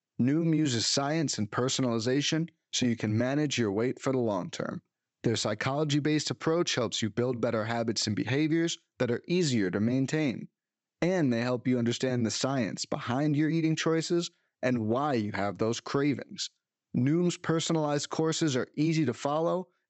Noom uses science and personalization so you can manage your weight for the long term. Their psychology based approach helps you build better habits and behaviors that are easier to maintain. And they help you understand the science behind your eating choices and why you have those cravings. Noom's personalized courses are easy to follow.